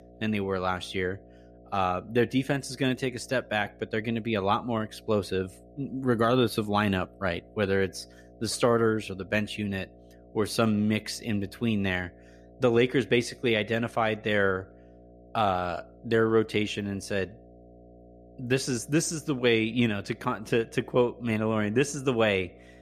than they were last year. Uh, their defense is going to take a step back, but they're going to be a lot more explosive, regardless of lineup, right? Whether it's the starters or the bench unit or some mix in between, there, the Lakers basically identified their uh their rotation and said, "This is this is the way, you know, to con- to to quote Mandalorian. This is the way